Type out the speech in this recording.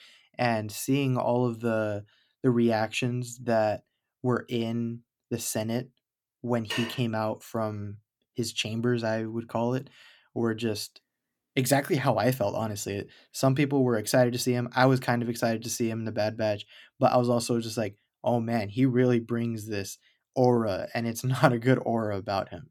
And seeing all of the the reactions that were in the Senate when he came out from his chambers, I would call it, were just exactly how I felt, honestly. Some people were excited to see him. I was kind of excited to see him in the bad badge, but I was also just like, oh man, he really brings this aura and it's not a good aura about him.